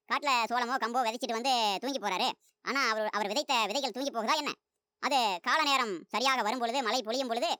காட்டில் சோளமோ கம்போ விதைச்சிட்டு வந்து தூங்கி போகிறாரு ஆனால் அவர் அவர் விதைத்த விதைகள் தூங்கி போகுதா என்ன அது கால நேரம் சரியாக வரும் பொழுது மழை பொழியும் பொழுது